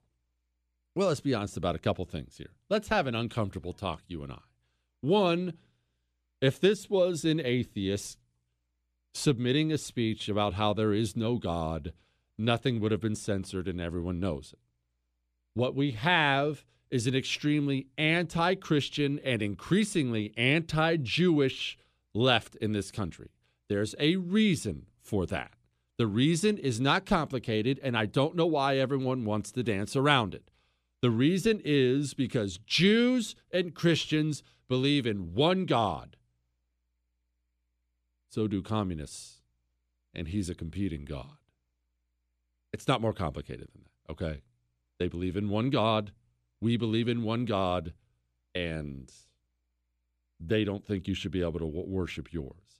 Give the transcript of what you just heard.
Well, let's be honest about a couple things here. Let's have an uncomfortable talk, you and I. One, if this was an atheist... Submitting a speech about how there is no God, nothing would have been censored and everyone knows it. What we have is an extremely anti Christian and increasingly anti Jewish left in this country. There's a reason for that. The reason is not complicated, and I don't know why everyone wants to dance around it. The reason is because Jews and Christians believe in one God. So do communists, and he's a competing God. It's not more complicated than that, okay? They believe in one God. We believe in one God, and they don't think you should be able to w- worship yours.